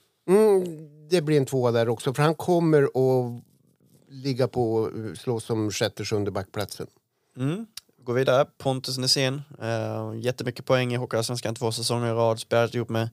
Mm. Det blir en två där också för han kommer att ligga på och slås som sätter under under backplatsen. Mm. Går vidare, Pontus jätte uh, Jättemycket poäng i inte två säsonger i rad. Spelat ihop med